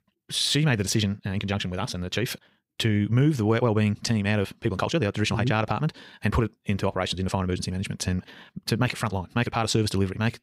She made the decision, uh, in conjunction with us and the chief, to move the well being team out of people and culture, the traditional mm-hmm. HR department, and put it into operations, into fire and emergency management, and. To make it frontline, make it part of service delivery. Make